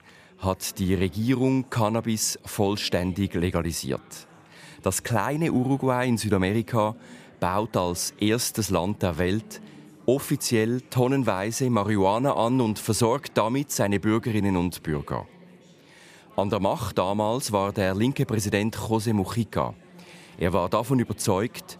hat die Regierung Cannabis vollständig legalisiert. Das kleine Uruguay in Südamerika baut als erstes Land der Welt offiziell tonnenweise Marihuana an und versorgt damit seine Bürgerinnen und Bürger. An der Macht damals war der linke Präsident Jose Mujica. Er war davon überzeugt,